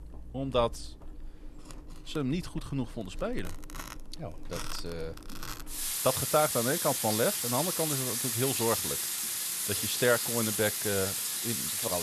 Omdat ze hem niet goed genoeg vonden spelen. Ja. Dat, uh... dat getuigt aan de ene kant van Lef. Aan de andere kant is het natuurlijk heel zorgelijk. Dat je sterk cornerback... Uh, in...